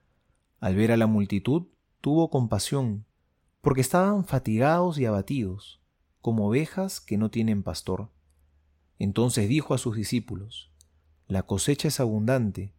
Al ver a la multitud, tuvo compasión, porque estaban fatigados y abatidos, como ovejas que no tienen pastor. Entonces dijo a sus discípulos, La cosecha es abundante,